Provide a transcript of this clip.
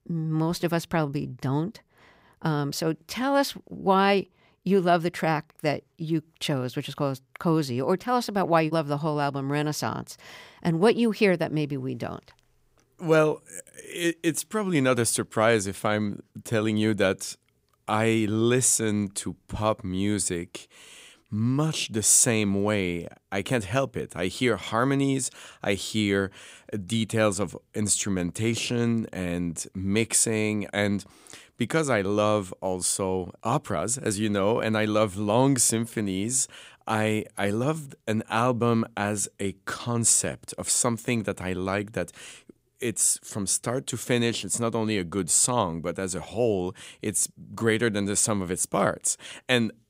most of us probably don't. Um, so tell us why you love the track that you chose which is called cozy or tell us about why you love the whole album renaissance and what you hear that maybe we don't. well it's probably not a surprise if i'm telling you that i listen to pop music much the same way i can't help it i hear harmonies i hear details of instrumentation and mixing and. Because I love also operas, as you know, and I love long symphonies, I I love an album as a concept of something that I like that it's from start to finish, it's not only a good song, but as a whole, it's greater than the sum of its parts. And